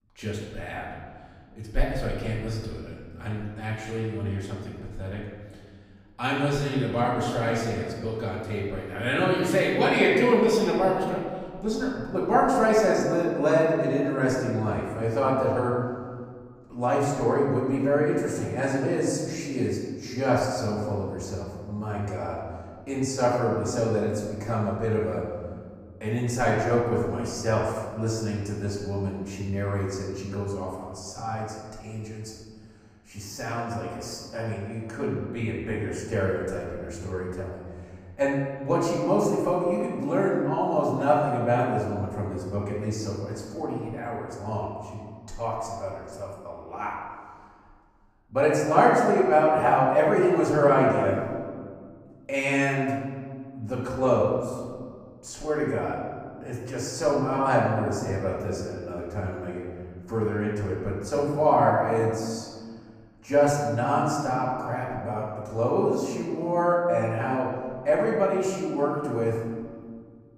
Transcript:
just bad. It's bad, so I can't listen to it. And I'm, I'm actually, you want to hear something pathetic? I'm listening to Barbara Streisand's book on tape right now. And I know what you're saying, "What are you doing listening to Barbara Streisand?" Listen, to, look, Barbara Streisand's led, led an interesting life. I thought that her life story would be very interesting as it is she is just so full of herself my god insufferably so that it's become a bit of a an inside joke with myself listening to this woman she narrates it and she goes off on the sides and tangents and she sounds like a. I mean you couldn't be a bigger stereotype in her storytelling and what she mostly focused you could learn almost nothing about this woman from this book at least so far it's 48 hours long she Talks about herself a lot. But it's largely about how everything was her idea and the clothes. Swear to God. It's just so, I'll have more to say about this at another time when I get further into it. But so far, it's just nonstop crap about the clothes she wore and how everybody she worked with